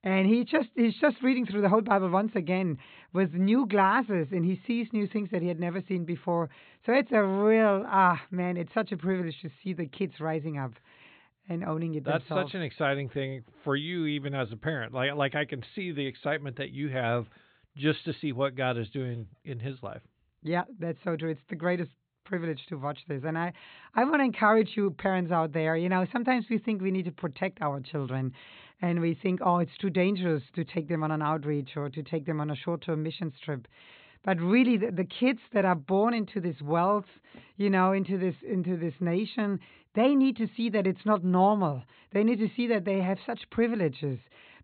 and he just he's just reading through the whole Bible once again with new glasses and he sees new things that he had never seen before. So it's a real ah man, it's such a privilege to see the kids rising up and owning it. That's themselves. such an exciting thing for you, even as a parent. Like, like I can see the excitement that you have just to see what God is doing in his life. Yeah, that's so true. It's the greatest privilege to watch this. And I, I wanna encourage you parents out there, you know, sometimes we think we need to protect our children and we think oh it's too dangerous to take them on an outreach or to take them on a short-term mission trip but really the, the kids that are born into this wealth you know into this, into this nation they need to see that it's not normal they need to see that they have such privileges